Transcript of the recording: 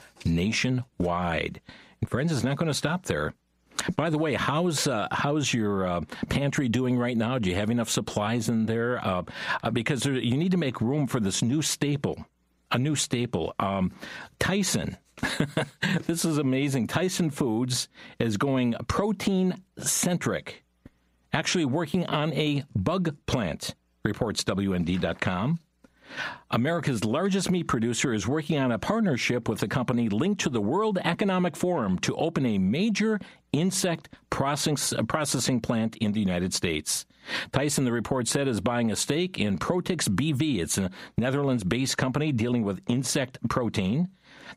nationwide. And friends, is not going to stop there. By the way, how's, uh, how's your uh, pantry doing right now? Do you have enough supplies in there? Uh, uh, because there, you need to make room for this new staple, a new staple, um, Tyson. this is amazing. Tyson Foods is going protein-centric, actually working on a bug plant. Reports WND.com. America's largest meat producer is working on a partnership with a company linked to the World Economic Forum to open a major insect processing plant in the United States. Tyson, the report said, is buying a stake in Protix BV. It's a Netherlands based company dealing with insect protein.